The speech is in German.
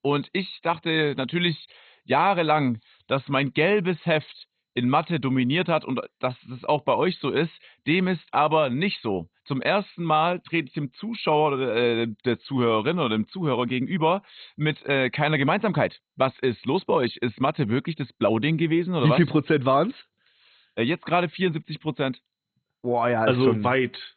Und ich dachte natürlich jahrelang, dass mein gelbes Heft in Mathe dominiert hat und dass das es auch bei euch so ist, dem ist aber nicht so. Zum ersten Mal trete ich dem Zuschauer äh, der Zuhörerin oder dem Zuhörer gegenüber mit äh, keiner Gemeinsamkeit. Was ist los bei euch? Ist Mathe wirklich das Blau-Ding gewesen oder Wie viel Prozent waren es? Äh, jetzt gerade 74 Prozent. Boah, ja. Ist also schon weit,